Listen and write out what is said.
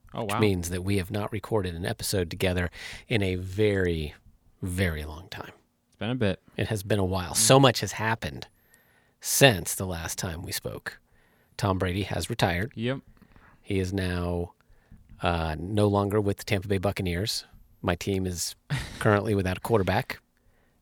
Oh, wow. Which means that we have not recorded an episode together in a very, very long time. It's been a bit. It has been a while. So much has happened since the last time we spoke tom brady has retired yep he is now uh no longer with the tampa bay buccaneers my team is currently without a quarterback